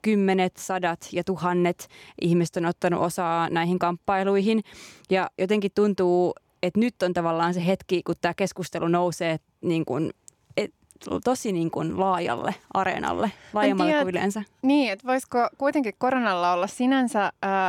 Kymmenet, sadat ja tuhannet ihmiset on ottanut osaa näihin kamppailuihin. Ja jotenkin tuntuu, että nyt on tavallaan se hetki, kun tämä keskustelu nousee niin kun, et, tosi niin kun, laajalle areenalle. Laajemmalle yleensä. T- niin, että voisiko kuitenkin koronalla olla sinänsä äh,